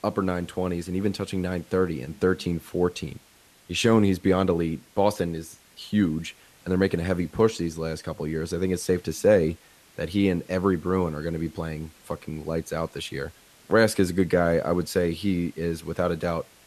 upper nine twenties and even touching nine thirty and thirteen fourteen. He's shown he's beyond elite. Boston is huge and they're making a heavy push these last couple of years. I think it's safe to say that he and every Bruin are going to be playing fucking lights out this year. Rask is a good guy. I would say he is without a doubt